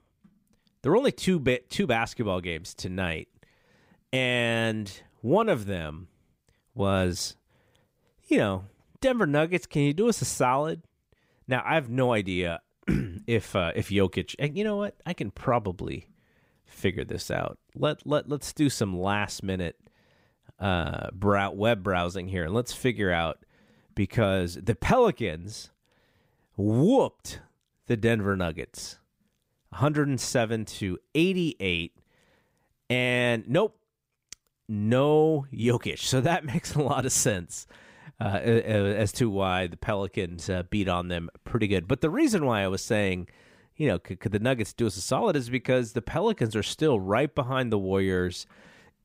there were only two ba- two basketball games tonight, and one of them was, you know, Denver Nuggets. Can you do us a solid? Now I have no idea if uh, if Jokic. And you know what? I can probably figure this out. Let let let's do some last minute uh brow- web browsing here and let's figure out because the Pelicans whooped the Denver Nuggets, one hundred and seven to eighty eight, and nope, no Jokic. So that makes a lot of sense. Uh, as to why the pelicans uh, beat on them pretty good. but the reason why i was saying, you know, could, could the nuggets do us a solid is because the pelicans are still right behind the warriors